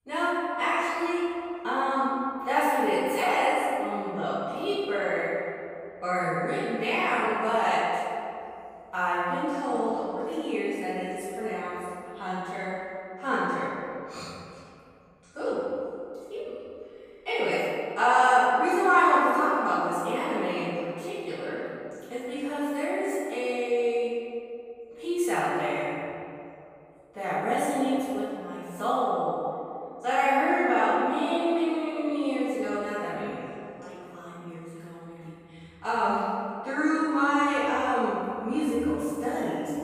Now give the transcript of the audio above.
No, actually, um, that's what it says on the paper. Or written down, but I've been told over the years that it is pronounced Hunter, Hunter. Ooh, excuse me. Anyways, uh, reason why I want to talk about this anime in particular is because there's a piece out there that resonates with my soul that I heard about many, many, many, many years ago. Not that many years ago, like five years ago, maybe. Um... Through my um, musical studies